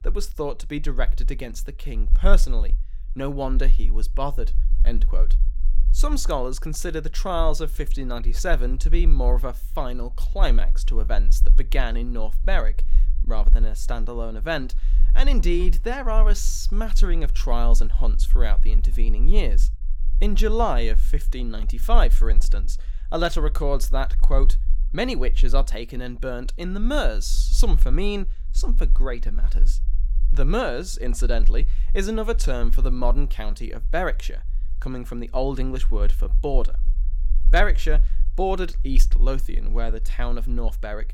that was thought to be directed against the king personally no wonder he was bothered. End quote. Some scholars consider the trials of 1597 to be more of a final climax to events that began in North Berwick, rather than a standalone event, and indeed there are a smattering of trials and hunts throughout the intervening years. In July of 1595, for instance, a letter records that, quote, Many witches are taken and burnt in the Mers, some for mean, some for greater matters. The Mers, incidentally, is another term for the modern county of Berwickshire. Coming from the Old English word for border. Berwickshire bordered East Lothian, where the town of North Berwick